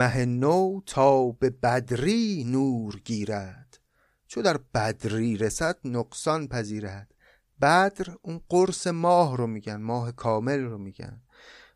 نو تا به بدری نور گیرد چو در بدری رسد نقصان پذیرد بدر اون قرص ماه رو میگن ماه کامل رو میگن